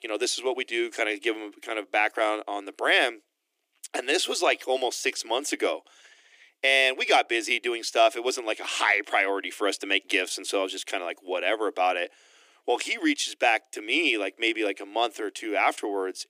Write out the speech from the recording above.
you know this is what we do kind of give him kind of background on the brand and this was like almost six months ago and we got busy doing stuff it wasn't like a high priority for us to make gifts and so i was just kind of like whatever about it well he reaches back to me like maybe like a month or two afterwards